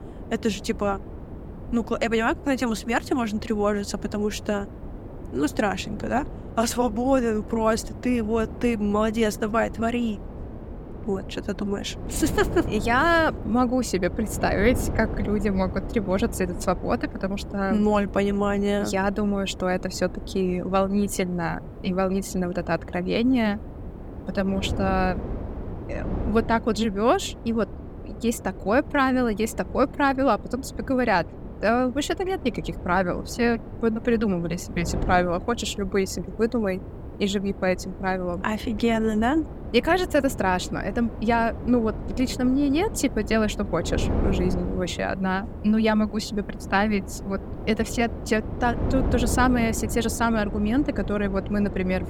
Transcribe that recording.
это же типа, ну, я понимаю, как на тему смерти можно тревожиться, потому что ну, страшненько, да, а свобода, ну, просто ты, вот, ты молодец, давай, твори, вот, что ты думаешь? Я могу себе представить, как люди могут тревожиться из-за свободы, потому что... Ноль понимания. Я думаю, что это все таки волнительно, и волнительно вот это откровение, потому что вот так вот живешь, и вот есть такое правило, есть такое правило, а потом тебе говорят, да, вообще-то нет никаких правил, все придумывали себе эти правила, хочешь любые себе выдумай и живи по этим правилам. Офигенно, да? Мне кажется, это страшно. Это я, ну вот лично мне нет, типа делай, что хочешь, жизнь вообще одна. Но я могу себе представить это все те же же самые аргументы, которые, вот мы, например,